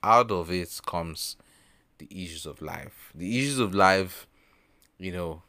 out of it comes the issues of life. The issues of life, you know,